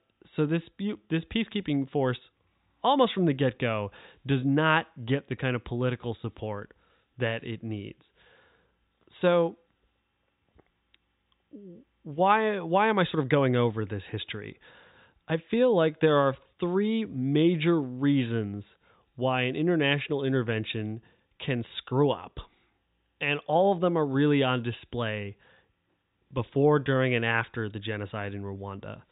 so this this peacekeeping force almost from the get-go does not get the kind of political support that it needs. So why why am I sort of going over this history? I feel like there are three major reasons why an international intervention can screw up. And all of them are really on display before, during and after the genocide in Rwanda.